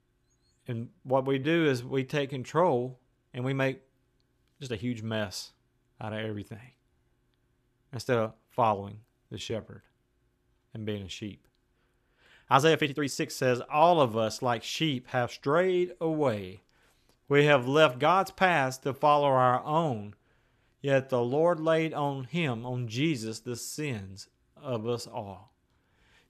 And what we do is we take control and we make just a huge mess out of everything. Instead of following the shepherd and being a sheep, Isaiah 53 6 says, All of us, like sheep, have strayed away. We have left God's paths to follow our own, yet the Lord laid on him, on Jesus, the sins of us all.